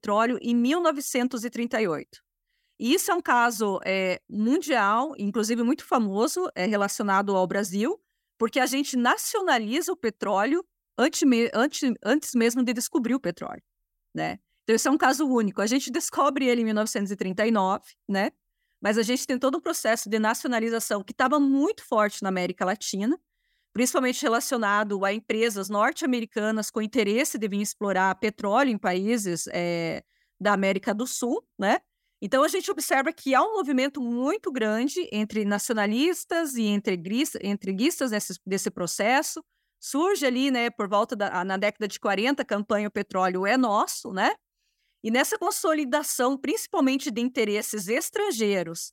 em 1938. E isso é um caso é, mundial, inclusive muito famoso, é relacionado ao Brasil, porque a gente nacionaliza o petróleo antes, me, antes, antes mesmo de descobrir o petróleo, né? Então esse é um caso único. A gente descobre ele em 1939, né? Mas a gente tem todo um processo de nacionalização que estava muito forte na América Latina, principalmente relacionado a empresas norte-americanas com interesse de vir explorar petróleo em países é, da América do Sul, né? Então a gente observa que há um movimento muito grande entre nacionalistas e entreguistas entre desse, desse processo. Surge ali, né, por volta da na década de 40, a campanha o petróleo é nosso, né? E nessa consolidação, principalmente de interesses estrangeiros,